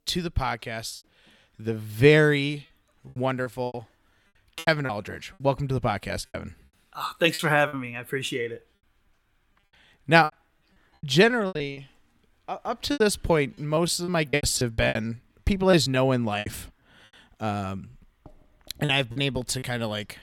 to the podcast the very wonderful kevin aldridge welcome to the podcast kevin oh, thanks for having me i appreciate it now generally uh, up to this point most of my guests have been people i just know in life um and I've been able to kind of like